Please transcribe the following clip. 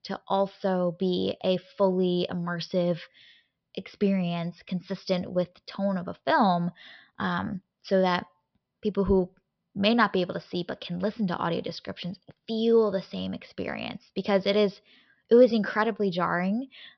to also be a fully immersive experience consistent with the tone of a film um, so that people who may not be able to see but can listen to audio descriptions feel the same experience because it is it was incredibly jarring